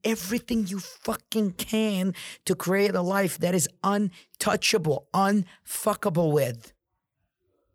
everything you fucking can to create a life that is untouchable, unfuckable with.